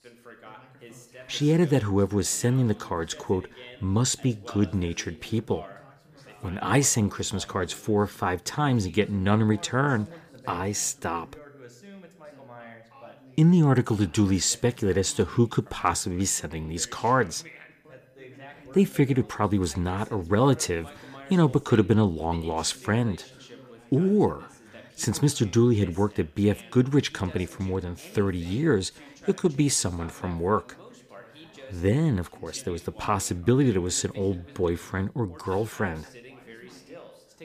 She added that whoever was sending the cards quote, must be good natured people. When I send Christmas cards four or five times and get none in return, I stop. In the article, the Dooleys speculate as to who could possibly be sending these cards. They figured it probably was not a relative, you know, but could have been a long lost friend. Or, since Mr. Dooley had worked at B.F. Goodrich Company for more than 30 years, it could be someone from work. Then, of course, there was the possibility that it was an old boyfriend or girlfriend.